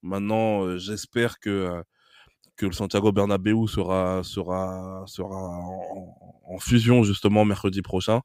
Maintenant, euh, j'espère que, euh, que le Santiago Bernabeu sera, sera, sera en, en fusion justement mercredi prochain,